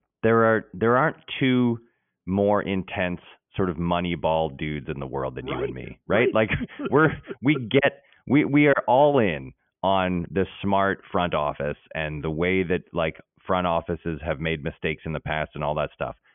there are there aren't two. More intense, sort of money ball dudes in the world than right. you and me, right? right? Like we're we get we we are all in on the smart front office and the way that like front offices have made mistakes in the past and all that stuff.